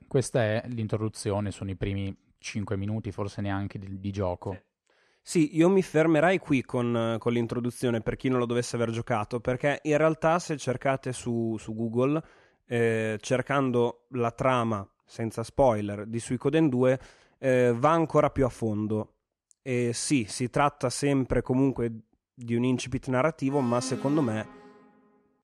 Questa è l'introduzione, sono i primi 5 minuti forse neanche di, di gioco. Sì. Sì, io mi fermerai qui con, con l'introduzione per chi non lo dovesse aver giocato, perché in realtà se cercate su, su Google, eh, cercando la trama, senza spoiler, di Suikoden 2, eh, va ancora più a fondo. E Sì, si tratta sempre comunque di un incipit narrativo, ma secondo me